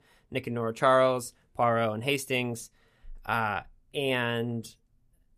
Nick and Nora Charles, Poirot and Hastings. Uh, and